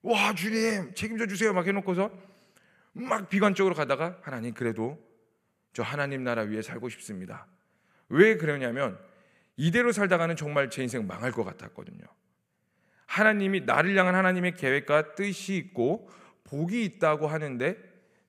와 주님 책임져 주세요. 막해 놓고서 막 비관적으로 가다가 하나님 그래도 저 하나님 나라 위에 살고 싶습니다. 왜 그러냐면 이대로 살다가는 정말 제 인생 망할 것 같았거든요. 하나님이 나를 향한 하나님의 계획과 뜻이 있고 복이 있다고 하는데